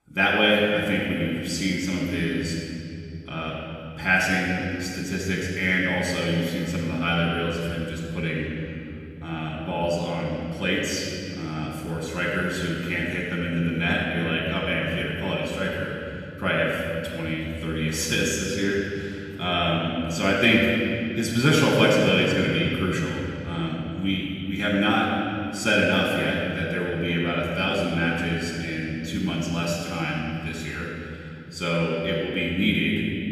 that way. I think when you've seen some of his uh, passing statistics and also you've seen some of the highlight reels of him just putting uh, balls on plates uh, for strikers who can't hit them into the net, you're like, oh man, if you had a quality striker, you'd probably have 20, 30 assists this year. Um, so I think his positional flexibility is going to be crucial um, we we have not said enough yet that there will be about a thousand matches in two months less time this year so it will be needed